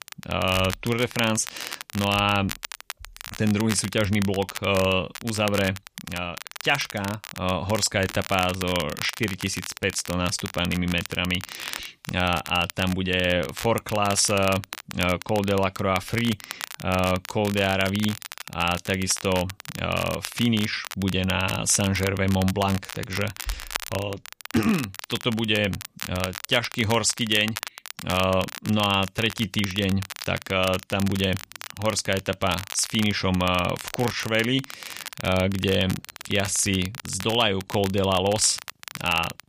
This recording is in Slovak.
Uh, Tour de France no a ten druhý súťažný blok uh, uzavre uh, ťažká uh, horská etapa so 4500 nastupanými metrami uh, a tam bude 4 class, uh, Col de la Croix Free uh, Col de Aravi a takisto uh, finish bude na Saint-Gervais Mont Blanc takže uh, toto bude uh, ťažký horský deň uh, no a tretí týždeň tak tam bude horská etapa s finišom v Kuršveli, kde ja si zdolajú Col de la Los a